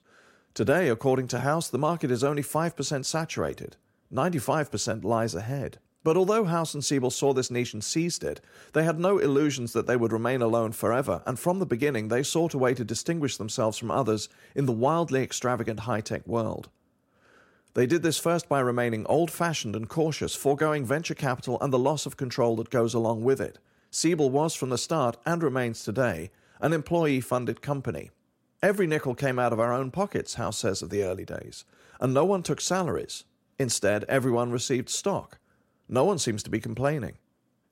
today according to house the market is only 5% saturated 95% lies ahead but although house and siebel saw this niche and seized it they had no illusions that they would remain alone forever and from the beginning they sought a way to distinguish themselves from others in the wildly extravagant high-tech world they did this first by remaining old-fashioned and cautious foregoing venture capital and the loss of control that goes along with it. Siebel was from the start and remains today an employee funded company. Every nickel came out of our own pockets, House says of the early days, and no one took salaries. Instead, everyone received stock. No one seems to be complaining.